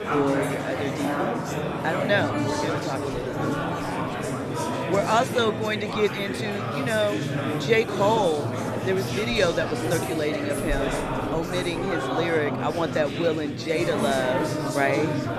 for your other deeds? I don't know. We're going to talk a little bit about that. We're also going to get into, you know, Jake Cole. There was video that was circulating of him omitting his lyric, I want that will and Jada love, right?